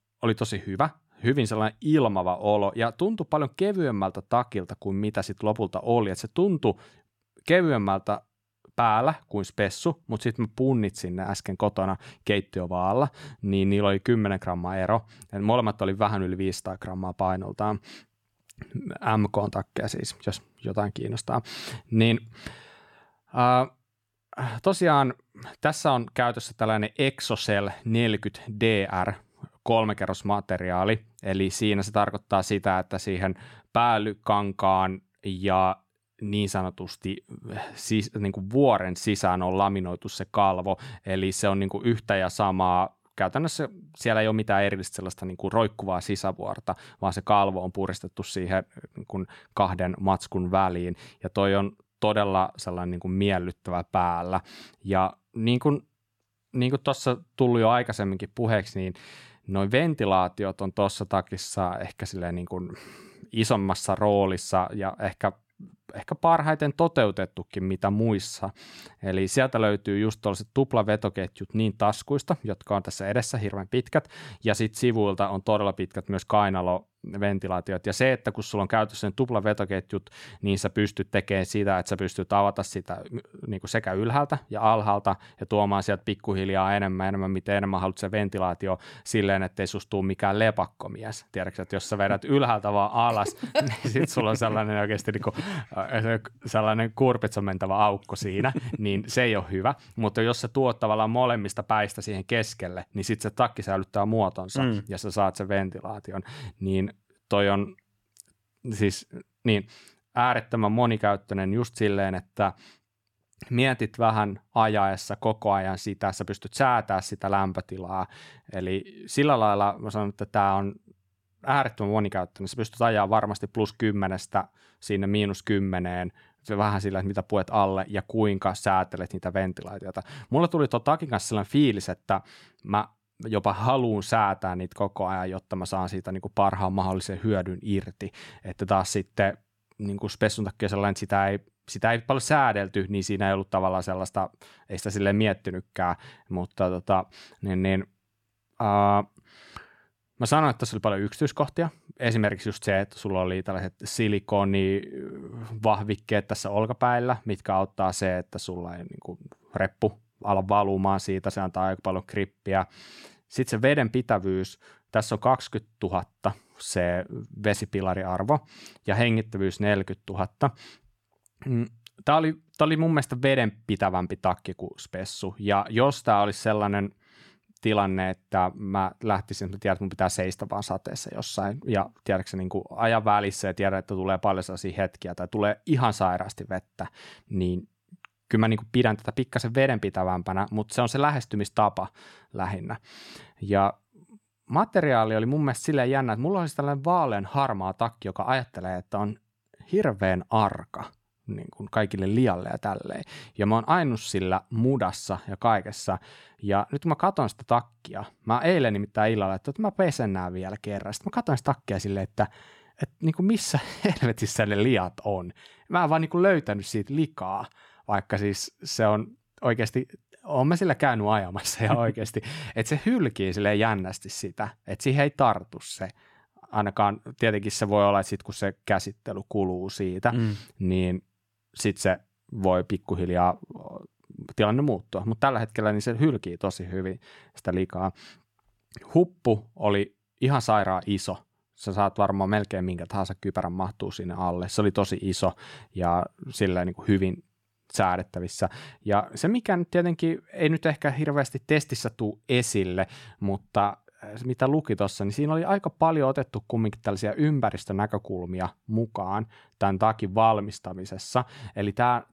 oli tosi hyvä. Hyvin sellainen ilmava olo. Ja tuntui paljon kevyemmältä takilta kuin mitä sitten lopulta oli. Et se tuntui kevyemmältä päällä kuin spessu, mutta sitten mä punnit sinne äsken kotona keittiövaalla. Niin niillä oli 10 grammaa ero. En, molemmat oli vähän yli 500 grammaa painoltaan. MK-takkeja siis, jos jotain kiinnostaa. Niin. Uh, tosiaan tässä on käytössä tällainen Exocell 40DR kolmekerrosmateriaali, eli siinä se tarkoittaa sitä, että siihen päällykankaan ja niin sanotusti niin kuin vuoren sisään on laminoitu se kalvo, eli se on niin kuin yhtä ja samaa, käytännössä siellä ei ole mitään erillistä sellaista niin kuin roikkuvaa sisävuorta, vaan se kalvo on puristettu siihen niin kuin kahden matskun väliin, ja toi on todella sellainen niin kuin miellyttävä päällä. Ja niin kuin, niin kuin, tuossa tullut jo aikaisemminkin puheeksi, niin noin ventilaatiot on tuossa takissa ehkä silleen niin kuin isommassa roolissa ja ehkä ehkä parhaiten toteutettukin mitä muissa. Eli sieltä löytyy just tuollaiset tuplavetoketjut niin taskuista, jotka on tässä edessä hirveän pitkät ja sitten sivuilta on todella pitkät myös kainaloventilaatiot ja se, että kun sulla on käytössä sen tuplavetoketjut niin sä pystyt tekemään sitä, että sä pystyt avata sitä niin kuin sekä ylhäältä ja alhaalta ja tuomaan sieltä pikkuhiljaa enemmän, miten enemmän, enemmän haluat se ventilaatio silleen, että ei susta mikään lepakkomies. Tiedätkö, että jos sä vedät ylhäältä vaan alas niin sitten sulla on sellainen oikeasti niin kuin sellainen kurpitsa mentävä aukko siinä, niin se ei ole hyvä, mutta jos se tuottavalla tavallaan molemmista päistä siihen keskelle, niin sitten se takki säilyttää muotonsa mm. ja sä saat sen ventilaation, niin toi on siis niin äärettömän monikäyttöinen just silleen, että mietit vähän ajaessa koko ajan sitä, että sä pystyt säätämään sitä lämpötilaa, eli sillä lailla mä sanon, että tämä on äärettömän monikäyttöinen. Se pystyy ajaa varmasti plus kymmenestä sinne miinus kymmeneen. Se vähän sillä, että mitä puet alle ja kuinka säätelet niitä ventilaatioita. Mulla tuli totakin kanssa sellainen fiilis, että mä jopa haluan säätää niitä koko ajan, jotta mä saan siitä niinku parhaan mahdollisen hyödyn irti. Että taas sitten niinku spessun takia sellainen, sitä ei, sitä ei paljon säädelty, niin siinä ei ollut tavallaan sellaista, ei sitä silleen miettinytkään, mutta tota, niin, niin uh, Mä sanoin, että tässä oli paljon yksityiskohtia, esimerkiksi just se, että sulla oli tällaiset silikonivahvikkeet tässä olkapäillä, mitkä auttaa se, että sulla ei niin kuin reppu ala valumaan siitä, se antaa aika paljon krippiä. Sitten se vedenpitävyys, tässä on 20 000 se vesipilariarvo ja hengittävyys 40 000. Tämä oli, tämä oli mun mielestä vedenpitävämpi takki kuin spessu ja jos tämä olisi sellainen, tilanne, Että mä lähtisin, että tiedät, että mun pitää seistä vaan sateessa jossain, ja tiedätkö se niin ajan välissä, ja tiedät, että tulee paljon sellaisia hetkiä, tai tulee ihan sairaasti vettä, niin kyllä mä niin kuin pidän tätä pikkasen vedenpitävämpänä, mutta se on se lähestymistapa lähinnä. Ja materiaali oli mun mielestä silleen jännä, että mulla olisi tällainen vaaleen harmaa takki, joka ajattelee, että on hirveän arka. Niin kuin kaikille lialle ja tälleen. Ja mä oon ainut sillä mudassa ja kaikessa. Ja nyt mä katson sitä takkia. Mä eilen nimittäin illalla, että mä pesen nää vielä kerran. Sitten mä katson sitä takkia sille, että, että missä helvetissä ne liat on. Mä oon vaan löytänyt siitä likaa, vaikka siis se on oikeasti. Oon mä sillä käynyt ajamassa ja oikeasti, että se hylkii sille jännästi sitä, että siihen ei tartu se. Ainakaan, tietenkin se voi olla, että sitten kun se käsittely kuluu siitä, mm. niin sitten se voi pikkuhiljaa tilanne muuttua, mutta tällä hetkellä niin se hylkii tosi hyvin sitä likaa. Huppu oli ihan sairaan iso, se saat varmaan melkein minkä tahansa kypärän mahtuu sinne alle, se oli tosi iso ja silleen niin hyvin säädettävissä ja se mikä nyt tietenkin ei nyt ehkä hirveästi testissä tule esille, mutta mitä luki tuossa, niin siinä oli aika paljon otettu kumminkin tällaisia ympäristönäkökulmia mukaan tämän takin valmistamisessa. Eli tää,